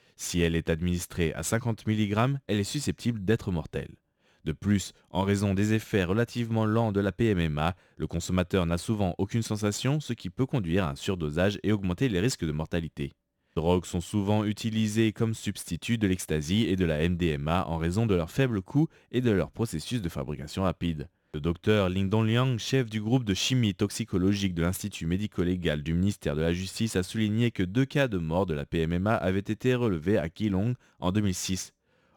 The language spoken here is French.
Si elle est administrée à 50 mg, elle est susceptible d'être mortelle. De plus, en raison des effets relativement lents de la PMMA, le consommateur n'a souvent aucune sensation, ce qui peut conduire à un surdosage et augmenter les risques de mortalité. Les drogues sont souvent utilisées comme substitut de l'ecstasy et de la MDMA en raison de leur faible coût et de leur processus de fabrication rapide. Le docteur Ling Dongliang, chef du groupe de chimie toxicologique de l'institut médico-légal du ministère de la Justice, a souligné que deux cas de mort de la PMMA avaient été relevés à Quilong en 2006.